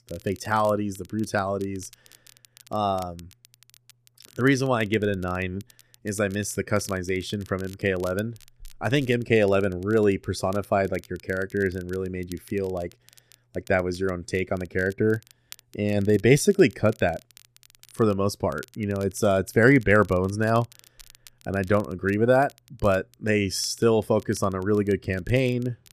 the fatalities, the brutalities. Um the reason why I give it a 9 is I miss the customization from MK11 i think mk-11 really personified like your characters and really made you feel like like that was your own take on the character and they basically cut that for the most part you know it's uh it's very bare bones now and i don't agree with that but they still focus on a really good campaign